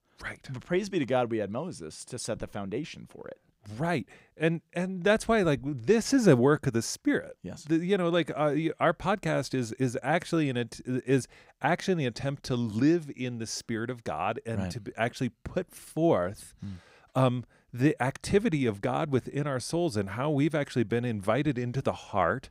Right. But praise be to God we had Moses to set the foundation for it. Right, and and that's why, like, this is a work of the spirit. Yes, the, you know, like, uh, our podcast is is actually in it is actually an attempt to live in the spirit of God and right. to actually put forth mm. um, the activity of God within our souls and how we've actually been invited into the heart